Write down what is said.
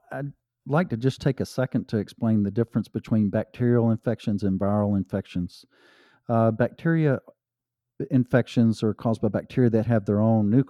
I'd like to just take a second to explain the difference between bacterial infections and viral infections. Uh, bacteria infections are caused by bacteria that have their own